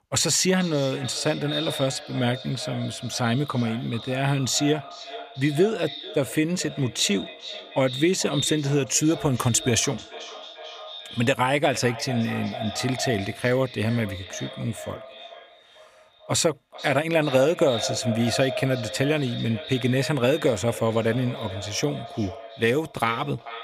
Og så siger han noget interessant, den allerførste bemærkning, som Sejme som kommer ind med, det er, at han siger, vi ved, at der findes et motiv og at visse omstændigheder tyder på en konspiration. Men det rækker altså ikke til en, en, en tiltale. Det kræver det her med, at vi kan købe nogle folk. Og så er der en eller anden redegørelse, som vi så ikke kender detaljerne i, men PGNS han redegør sig for, hvordan en organisation kunne lave drabet,